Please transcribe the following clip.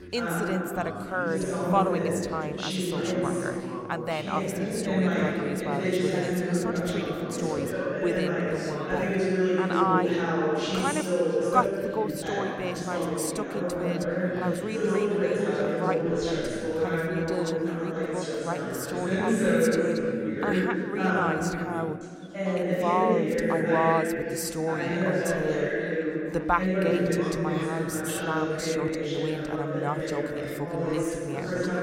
incidents that occurred following his time as a social worker. And then, obviously, the story of Gregory as well is within it. So, there's sort of three different stories within the one book. And I kind of got the ghost story bit and I was like stuck into it and I was reading reading reading and writing and kind of really diligently reading the book writing the story adding bits to it and I hadn't realised how involved I was with the story until the back gate to my house slammed shut in the wind and I'm not joking it fucking lifted me out of it